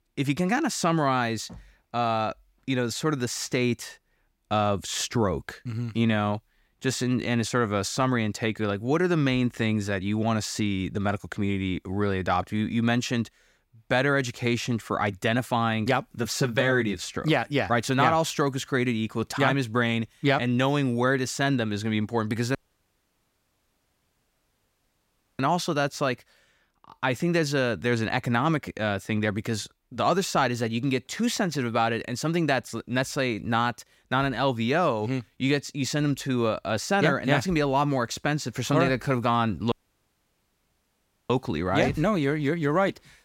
if you can kind of summarize uh, you know, sort of the state of stroke, mm-hmm. you know, just in, in a sort of a summary and take like what are the main things that you wanna see the medical community really adopt? You you mentioned Better education for identifying yep. the severity of stroke. Yeah, yeah, right. So not yeah. all stroke is created equal. Time yep. is brain, Yeah. and knowing where to send them is going to be important because then also that's like, I think there's a there's an economic uh, thing there because the other side is that you can get too sensitive about it and something that's let's say not not an LVO, mm-hmm. you get you send them to a, a center yep. and yep. that's going to be a lot more expensive for something or, that could have gone locally, right? Yep. no, you're you're you're right.